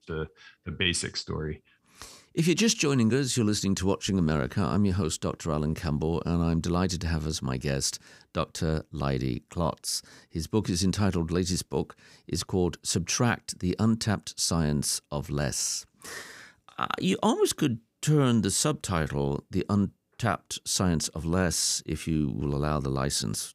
the the basic story. If you're just joining us, you're listening to Watching America, I'm your host, Dr. Alan Campbell, and I'm delighted to have as my guest Dr. Lydie Klotz. His book is entitled Latest Book, is called Subtract the Untapped Science of Less. Uh, you almost could Turn the subtitle, The Untapped Science of Less, if you will allow the license,